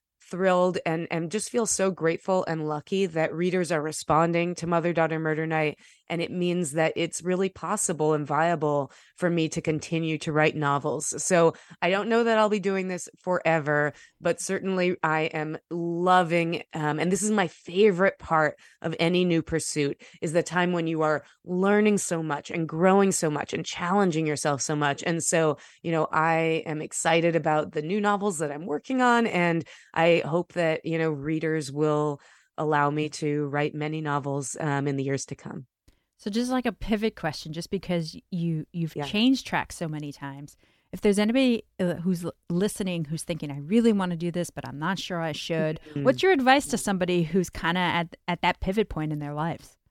thrilled and and just feel so grateful and lucky that readers are responding to Mother Daughter Murder Night and it means that it's really possible and viable for me to continue to write novels so i don't know that i'll be doing this forever but certainly i am loving um, and this mm-hmm. is my favorite part of any new pursuit is the time when you are learning so much and growing so much and challenging yourself so much and so you know i am excited about the new novels that i'm working on and i hope that you know readers will allow me to write many novels um, in the years to come so just like a pivot question just because you you've yeah. changed tracks so many times if there's anybody who's listening who's thinking i really want to do this but i'm not sure i should what's your advice to somebody who's kind of at at that pivot point in their lives